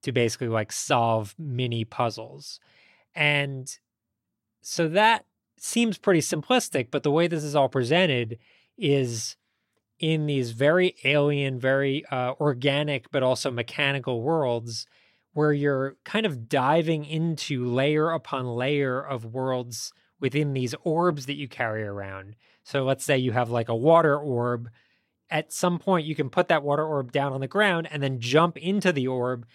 to basically like solve mini puzzles. And so that seems pretty simplistic, but the way this is all presented is. In these very alien, very uh, organic but also mechanical worlds, where you're kind of diving into layer upon layer of worlds within these orbs that you carry around. So let's say you have like a water orb. At some point, you can put that water orb down on the ground and then jump into the orb,